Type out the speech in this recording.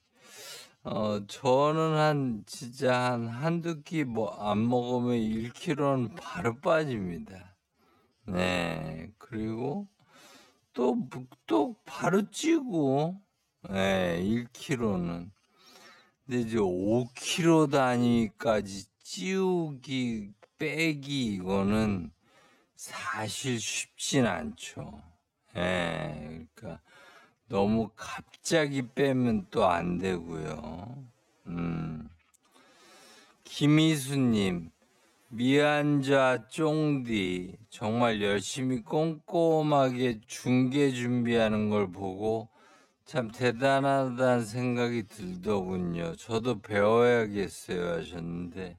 어, 저는 한 진짜 한한두끼안 먹으면 1kg는 바로 빠집니다. 네. 그리고 또, 또 바로 찌고, 네. 1kg는. 근데 이제 5kg 단위까지 찌우기, 빼기 이거는 사실 쉽진 않죠. 네. 그러니까 너무 갑자기 빼면 또안 되고요. 음. 김희수님. 미안자, 쫑디. 정말 열심히 꼼꼼하게 중계 준비하는 걸 보고 참 대단하다는 생각이 들더군요. 저도 배워야겠어요. 하셨는데.